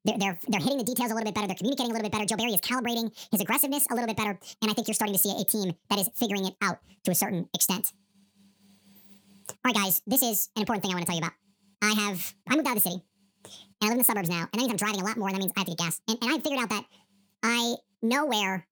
They're they're they're hitting the details a little bit better. They're communicating a little bit better. Joe Barry is calibrating his aggressiveness a little bit better, and I think you're starting to see a, a team that is figuring it out to a certain extent. All right, guys, this is an important thing I want to tell you about i have i moved out of the city and i live in the suburbs now and that means i'm driving a lot more and that means i have to get gas and and i have figured out that i know where